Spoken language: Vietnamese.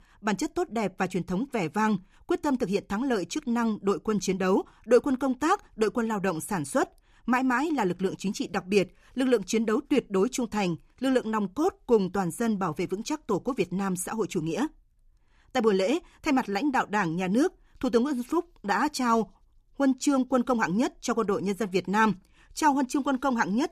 bản chất tốt đẹp và truyền thống vẻ vang, quyết tâm thực hiện thắng lợi chức năng đội quân chiến đấu, đội quân công tác, đội quân lao động sản xuất, mãi mãi là lực lượng chính trị đặc biệt, lực lượng chiến đấu tuyệt đối trung thành, lực lượng nòng cốt cùng toàn dân bảo vệ vững chắc Tổ quốc Việt Nam xã hội chủ nghĩa. Tại buổi lễ, thay mặt lãnh đạo Đảng, Nhà nước, Thủ tướng Nguyễn Xuân Phúc đã trao Huân chương Quân công hạng nhất cho Quân đội nhân dân Việt Nam, trao Huân chương Quân công hạng nhất